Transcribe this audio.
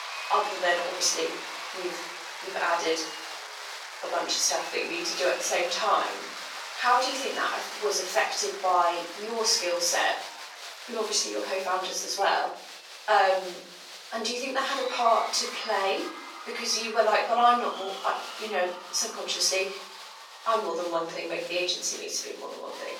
other than obviously you've you've added a bunch of stuff that you need to do at the same time how do you think that was affected by your skill set and obviously your co-founders as well um, and do you think that had a part to play because you were like well i'm not more I, you know subconsciously i'm more than one thing maybe the agency needs to be more than one thing